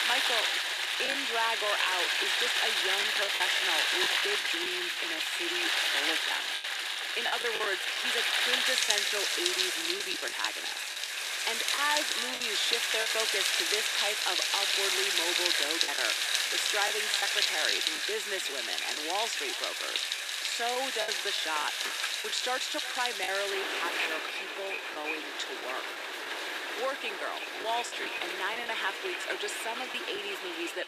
Michael, in drag or out, is just a young professional with big dreams in a city full of them. In other words, he's a quintessential 80s movie protagonist. And as movies shift their focus to this type of upwardly mobile go getter, the striving secretaries and businesswomen and Wall Street brokers, so does The Shot, which starts to primarily capture people going to work. Working Girl, Wall Street, and Nine and a Half Weeks are just some of the 80s movies that